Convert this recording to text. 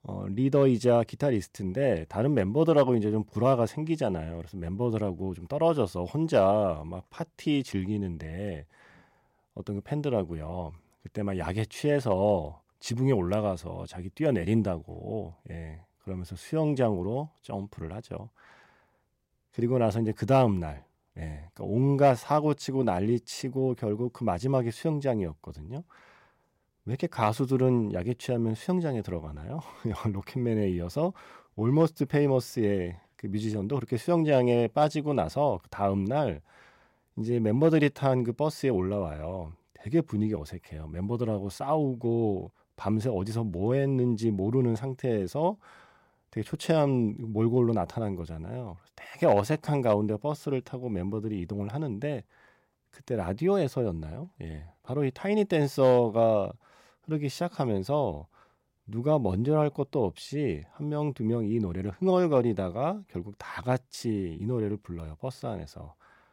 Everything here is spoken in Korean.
어, 리더이자 기타리스트인데, 다른 멤버들하고 이제 좀 불화가 생기잖아요. 그래서 멤버들하고 좀 떨어져서 혼자 막 파티 즐기는데, 어떤 그 팬들하고요. 그때 막 약에 취해서 지붕에 올라가서 자기 뛰어내린다고, 예, 그러면서 수영장으로 점프를 하죠. 그리고 나서 이제 그 다음날, 예, 온갖 사고치고 난리치고 결국 그 마지막에 수영장이었거든요. 왜 이렇게 가수들은 야기 취하면 수영장에 들어가나요? 로켓맨에 이어서 올머스트 페이머스의 그 뮤지션도 그렇게 수영장에 빠지고 나서 다음 날 이제 멤버들이 탄그 버스에 올라와요. 되게 분위기 어색해요. 멤버들하고 싸우고 밤새 어디서 뭐했는지 모르는 상태에서 되게 초췌한 몰골로 나타난 거잖아요. 되게 어색한 가운데 버스를 타고 멤버들이 이동을 하는데 그때 라디오에서였나요? 예, 바로 이 타이니 댄서가 그러기 시작하면서 누가 먼저 할 것도 없이 한 명, 명 두명이 노래를 흥얼거리다가 결국 다 같이 이 노래를 불러요, 버스 안에서.